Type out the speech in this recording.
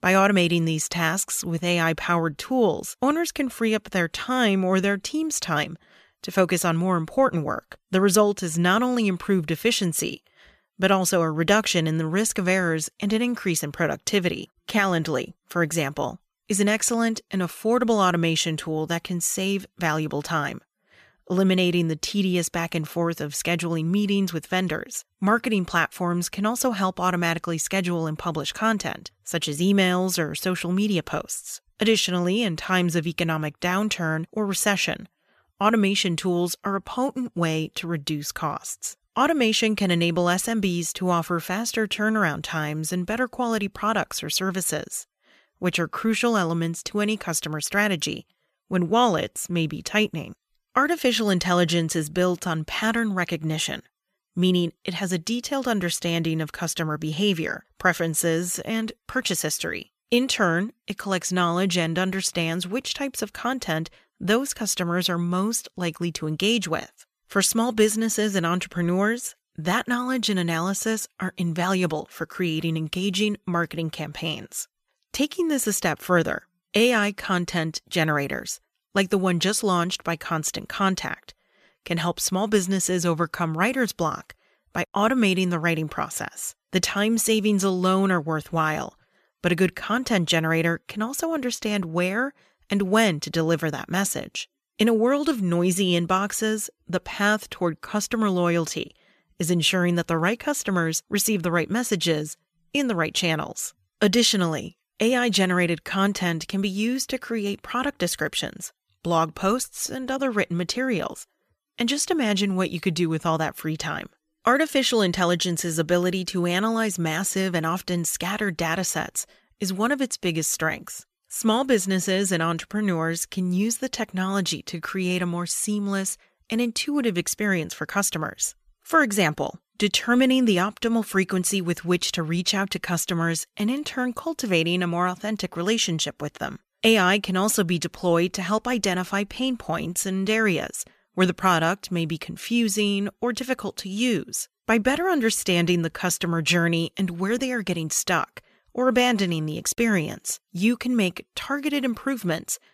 By automating these tasks with AI powered tools, owners can free up their time or their team's time to focus on more important work. The result is not only improved efficiency, but also a reduction in the risk of errors and an increase in productivity. Calendly, for example, is an excellent and affordable automation tool that can save valuable time. Eliminating the tedious back and forth of scheduling meetings with vendors, marketing platforms can also help automatically schedule and publish content, such as emails or social media posts. Additionally, in times of economic downturn or recession, automation tools are a potent way to reduce costs. Automation can enable SMBs to offer faster turnaround times and better quality products or services, which are crucial elements to any customer strategy when wallets may be tightening. Artificial intelligence is built on pattern recognition, meaning it has a detailed understanding of customer behavior, preferences, and purchase history. In turn, it collects knowledge and understands which types of content those customers are most likely to engage with. For small businesses and entrepreneurs, that knowledge and analysis are invaluable for creating engaging marketing campaigns. Taking this a step further, AI content generators. Like the one just launched by Constant Contact, can help small businesses overcome writer's block by automating the writing process. The time savings alone are worthwhile, but a good content generator can also understand where and when to deliver that message. In a world of noisy inboxes, the path toward customer loyalty is ensuring that the right customers receive the right messages in the right channels. Additionally, AI generated content can be used to create product descriptions. Blog posts and other written materials. And just imagine what you could do with all that free time. Artificial intelligence's ability to analyze massive and often scattered data sets is one of its biggest strengths. Small businesses and entrepreneurs can use the technology to create a more seamless and intuitive experience for customers. For example, determining the optimal frequency with which to reach out to customers and in turn cultivating a more authentic relationship with them. AI can also be deployed to help identify pain points and areas where the product may be confusing or difficult to use. By better understanding the customer journey and where they are getting stuck or abandoning the experience, you can make targeted improvements